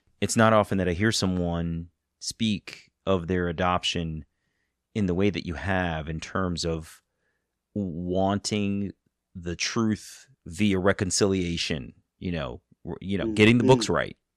not often that I hear someone speak of their adoption in the way that you have, in terms of wanting the truth via reconciliation. You know, you know, mm. getting the books mm. right.